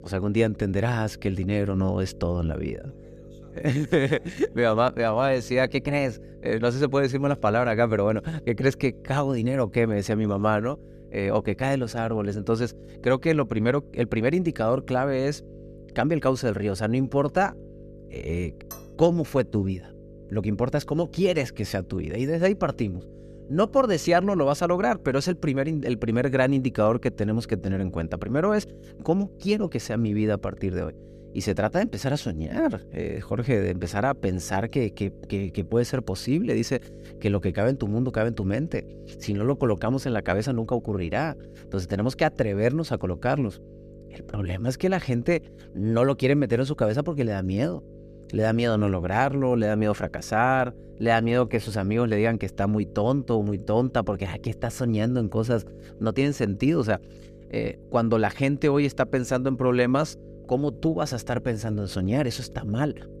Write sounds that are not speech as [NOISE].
pues ¿O sea, algún día entenderás que el dinero no es todo en la vida. Okay, [LAUGHS] mi, mamá, mi mamá decía, ¿qué crees? Eh, no sé si se puede decirme las palabras acá, pero bueno, ¿qué crees que cago dinero o qué? Me decía mi mamá, ¿no? Eh, o que caen los árboles. Entonces creo que lo primero, el primer indicador clave es cambia el cauce del río. O sea, no importa eh, cómo fue tu vida. Lo que importa es cómo quieres que sea tu vida. Y desde ahí partimos. No por desearlo lo vas a lograr, pero es el primer, el primer gran indicador que tenemos que tener en cuenta. Primero es cómo quiero que sea mi vida a partir de hoy. Y se trata de empezar a soñar, eh, Jorge, de empezar a pensar que, que, que, que puede ser posible. Dice que lo que cabe en tu mundo, cabe en tu mente. Si no lo colocamos en la cabeza, nunca ocurrirá. Entonces tenemos que atrevernos a colocarnos. El problema es que la gente no lo quiere meter en su cabeza porque le da miedo. Le da miedo no lograrlo, le da miedo fracasar, le da miedo que sus amigos le digan que está muy tonto o muy tonta, porque aquí ah, está soñando en cosas que no tienen sentido. O sea, eh, cuando la gente hoy está pensando en problemas, ¿cómo tú vas a estar pensando en soñar? Eso está mal